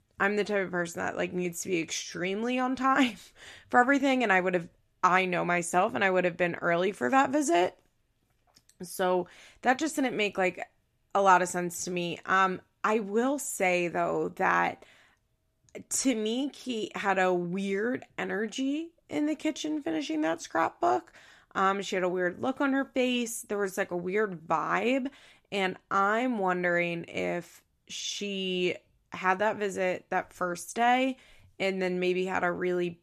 I'm the type of person that like needs to be extremely on time for everything and I would have I know myself and I would have been early for that visit. So that just didn't make like a lot of sense to me. Um I will say though that to me Ke had a weird energy in the kitchen finishing that scrapbook. Um she had a weird look on her face. There was like a weird vibe and I'm wondering if she had that visit that first day, and then maybe had a really